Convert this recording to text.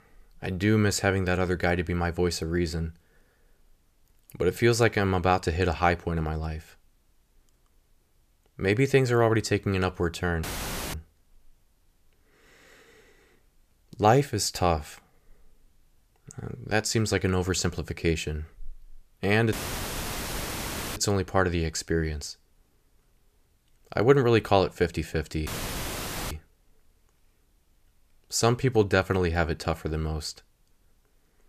I do miss having that other guy to be my voice of reason, but it feels like I'm about to hit a high point in my life. Maybe things are already taking an upward turn. Life is tough. That seems like an oversimplification, and it's only part of the experience. I wouldn't really call it 50 50. Some people definitely have it tougher than most.